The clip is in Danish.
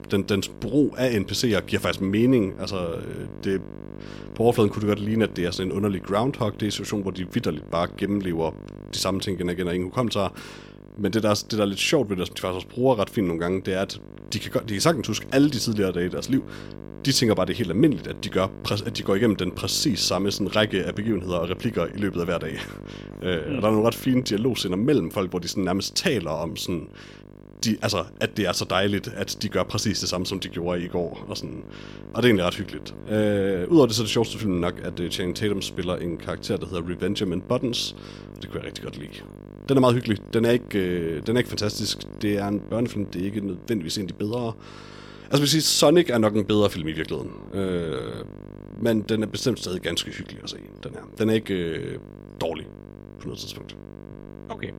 den, dens brug af NPC'er giver faktisk mening. Altså, det på overfladen kunne det godt ligne, at det er sådan en underlig groundhog, det er en situation, hvor de vidderligt bare gennemlever de samme ting igen og igen, og ingen kunne komme til. Men det der, det, der er lidt sjovt ved det, som de faktisk også bruger ret fint nogle gange, det er, at de kan, gøre, de kan sagtens huske alle de tidligere dage i deres liv, de tænker bare, at det er helt almindeligt, at de, gør, at de går igennem den præcis samme sådan, række af begivenheder og replikker i løbet af hver dag. Mm. og der er nogle ret fine dialogscener mellem folk, hvor de sådan, nærmest taler om sådan, de, altså, at det er så dejligt, at de gør præcis det samme, som de gjorde i går. Og, sådan. og det er egentlig ret hyggeligt. Øh, Udover det, så er det sjoveste film nok, at uh, Channing Tatum spiller en karakter, der hedder Revenge of man Buttons. Og det kunne jeg rigtig godt lide. Den er meget hyggelig. Den er ikke, øh, den er ikke fantastisk. Det er en børnefilm, det er ikke nødvendigvis vi ser de bedre. Altså, vi siger, Sonic er nok en bedre film i virkeligheden. Øh, men den er bestemt stadig ganske hyggelig at altså, se. Den er, den er ikke øh, dårlig på noget tidspunkt. Okay.